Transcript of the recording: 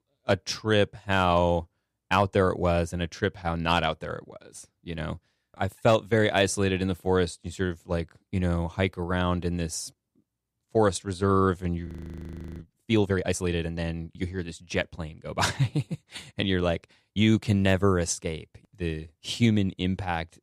a trip how out there it was and a trip how not out there it was, you know. I felt very isolated in the forest, you sort of like, you know, hike around in this forest reserve and you feel very isolated and then you hear this jet plane go by and you're like, you can never escape the human impact